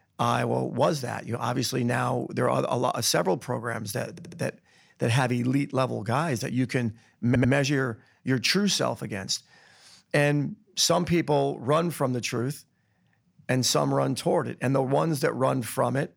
I well, was that? You know, obviously now there are a lot several programs that, that, that have elite level guys that you can measure your true self against. And some people run from the truth and some run toward it. And the ones that run from it,